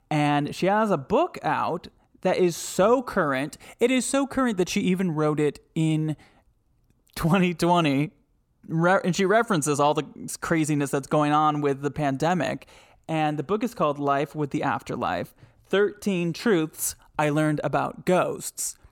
And she has a book out that is so current. It is so current that she even wrote it in. 2020 and she references all the craziness that's going on with the pandemic and the book is called Life with the Afterlife 13 Truths I Learned About Ghosts